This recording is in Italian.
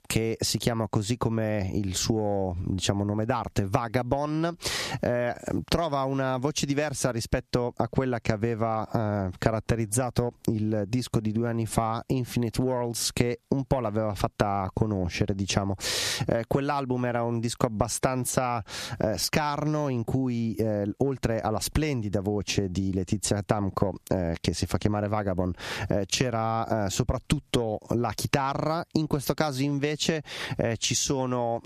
che si chiama così come il suo diciamo, nome d'arte Vagabond eh, trova una voce diversa rispetto a quella che aveva eh, caratterizzato il disco di due anni fa Infinite Worlds che un po' l'aveva fatta conoscere diciamo eh, quell'album era un disco abbastanza eh, scarno in cui eh, oltre alla splendida voce di Letizia Tamco eh, che si fa chiamare Vagabond eh, c'era eh, soprattutto la chitarra in questo caso invece eh, ci sono